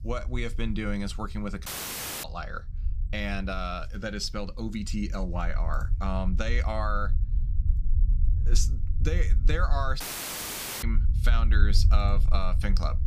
what we have been doing is working with a company Outlier and uh that is spelled O V T L Y R um they are they there are same founders of uh, fin club.